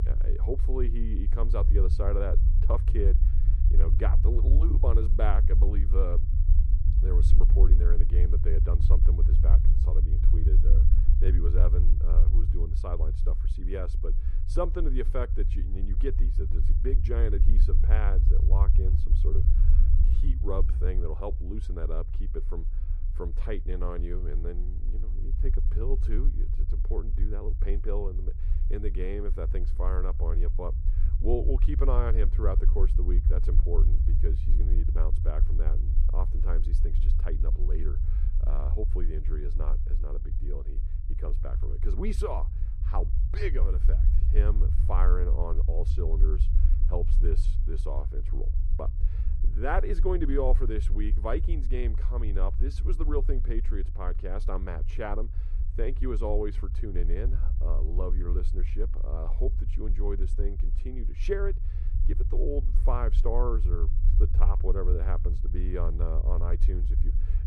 um, hopefully he, he comes out the other side of that tough kid, you know, got the little lube on his back. I believe, uh. There was some reporting there in the game that they had done something with his back. I saw that being tweeted. Or maybe it was Evan uh, who was doing the sideline stuff for CBS. But something to the effect that you, and you get these. That there's these big, giant adhesive pads that lock in some sort of heat rub thing that will help loosen that up, keep it from – from tightening on you, and then you know you take a pill too. It's, it's important to do that little pain pill in the in the game if that thing's firing up on you. But we'll, we'll keep an eye on him throughout the course of the week. That's important because he's going to need to bounce back from that. And oftentimes these things just tighten up later. Uh, hopefully the injury is not is not a big deal, and he he comes back from it because we saw how big of an effect him firing on all cylinders helps this this offense roll. But that is going to be all for this week viking 's game coming up. This was the real thing patriots podcast i 'm Matt Chatham. Thank you as always for tuning in. Uh, love your listenership. Uh, hope that you enjoy this thing. Continue to share it. Give it the old five stars or to the top, whatever that happens to be on uh, on itunes if you,